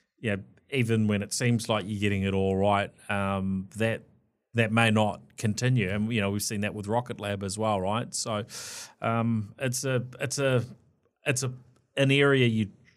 yeah, you know, even when it seems like you're getting it all right, um, that that may not continue. And you know, we've seen that with Rocket Lab as well, right? So um it's a it's a it's a, an area you